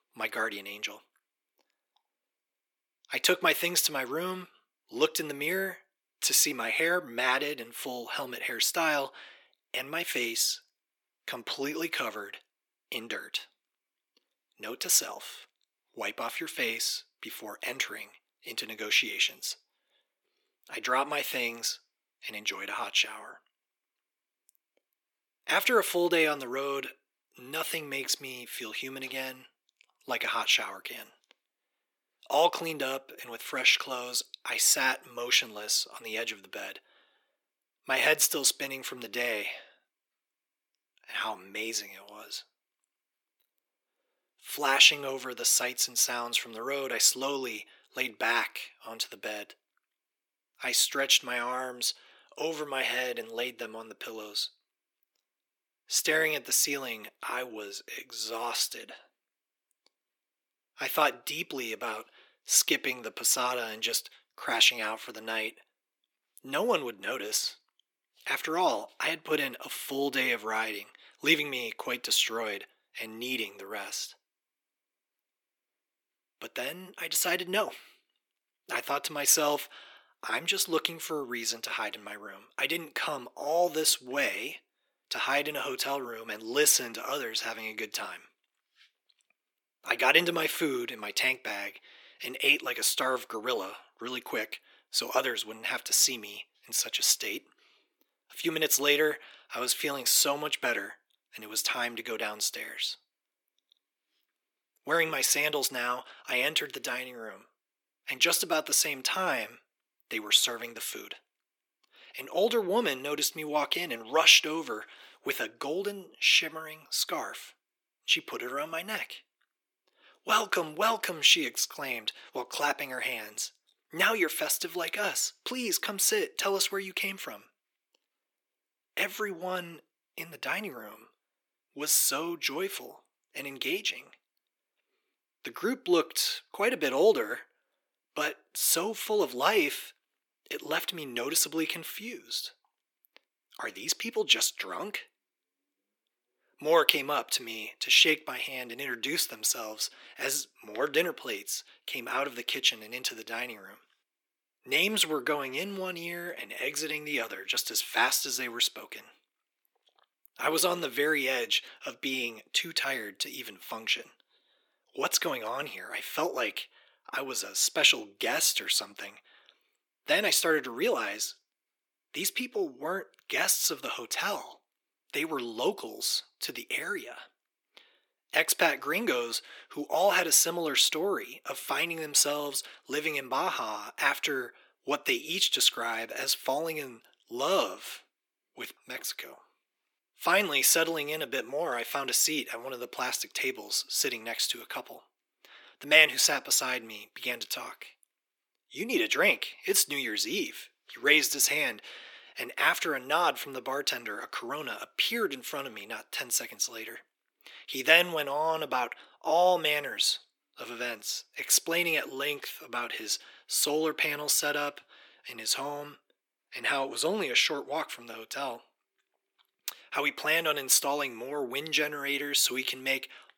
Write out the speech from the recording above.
my guardian angel. I took my things to my room, looked in the mirror to see my hair matted in full helmet hairstyle, and my face completely covered. In dirt. Note to self, wipe off your face before entering into negotiations. I dropped my things and enjoyed a hot shower. After a full day on the road, nothing makes me feel human again like a hot shower can. All cleaned up and with fresh clothes, I sat motionless on the edge of the bed, my head still spinning from the day. And how amazing it was! Flashing over the sights and sounds from the road, I slowly laid back onto the bed. I stretched my arms over my head and laid them on the pillows. Staring at the ceiling, I was exhausted. I thought deeply about skipping the posada and just crashing out for the night. No one would notice. After all, I had put in a full day of riding, leaving me quite destroyed and needing the rest. But then I decided no. I thought to myself, I'm just looking for a reason to hide in my room. I didn't come all this way to hide in a hotel room and listen to others having a good time. I got into my food and my tank bag and ate like a starved gorilla really quick so others wouldn't have to see me in such a state. A few minutes later, I was feeling so much better and it was time to go downstairs. Wearing my sandals now, I entered the dining room. And just about the same time, they were serving the food. An older woman noticed me walk in and rushed over with a golden shimmering scarf. She put it around my neck. Welcome, welcome, she exclaimed while clapping her hands. Now you're festive like us. Please come sit. Tell us where you came from. Everyone in the dining room was so joyful and engaging. The group looked quite a bit older, but so full of life, it left me noticeably confused. Are these people just drunk? More came up to me to shake my hand and introduce themselves as more dinner plates came out of the kitchen and into the dining room. Names were going in one ear and exiting the other just as fast as they were spoken. I was on the very edge of being too tired to even function. What's going on here? I felt like I was a special guest or something. Then I started to realize these people weren't guests of the hotel, they were locals to the area. Expat gringos who all had a similar story of finding themselves living in Baja after what they each describe as falling in love with Mexico. Finally, settling in a bit more, I found a seat at one of the plastic tables sitting next to a couple. The man who sat beside me began to talk. You need a drink. It's New Year's Eve. He raised his hand, and after a nod from the bartender, a corona appeared in front of me not 10 seconds later. He then went on about all manners of events, explaining at length about his solar panel setup in his home and how it was only a short walk from the hotel. How he planned on installing more wind generators so he can make